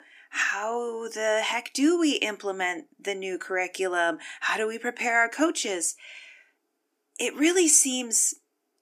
how the heck do we implement the new curriculum? How do we prepare our coaches? It really seems